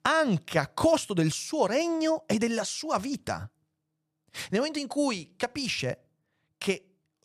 anche a costo del suo regno e della sua vita. Nel momento in cui capisce che